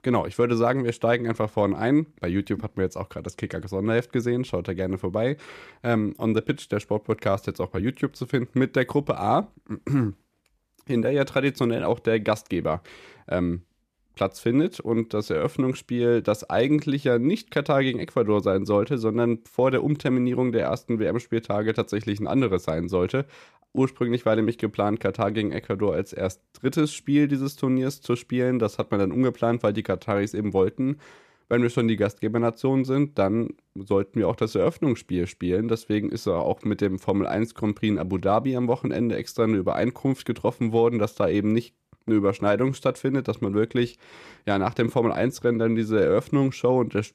genau, ich würde sagen, wir steigen einfach vorne ein. Bei YouTube hatten wir jetzt auch gerade das Kicker-Sonderheft gesehen, schaut da gerne vorbei. Ähm, on the Pitch, der Sportpodcast jetzt auch. YouTube zu finden mit der Gruppe A, in der ja traditionell auch der Gastgeber ähm, Platz findet und das Eröffnungsspiel, das eigentlich ja nicht Katar gegen Ecuador sein sollte, sondern vor der Umterminierung der ersten WM-Spieltage tatsächlich ein anderes sein sollte. Ursprünglich war nämlich geplant, Katar gegen Ecuador als erst drittes Spiel dieses Turniers zu spielen. Das hat man dann ungeplant, weil die Kataris eben wollten. Wenn wir schon die Gastgebernation sind, dann sollten wir auch das Eröffnungsspiel spielen. Deswegen ist er auch mit dem Formel 1 Grand Prix in Abu Dhabi am Wochenende extra eine Übereinkunft getroffen worden, dass da eben nicht eine Überschneidung stattfindet, dass man wirklich ja, nach dem Formel 1 Rennen dann diese Eröffnungsshow und das